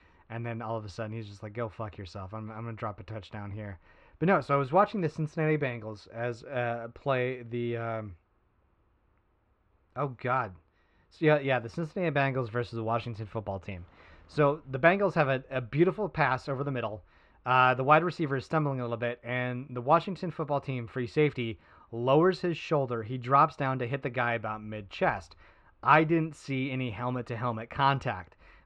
and then all of a sudden he's just like, "Go fuck yourself." I'm, I'm gonna drop a touchdown here. But no. So I was watching the Cincinnati Bengals as uh, play the. Um oh God. So yeah, yeah the cincinnati bengals versus the washington football team so the bengals have a, a beautiful pass over the middle uh, the wide receiver is stumbling a little bit and the washington football team free safety lowers his shoulder he drops down to hit the guy about mid-chest i didn't see any helmet-to-helmet contact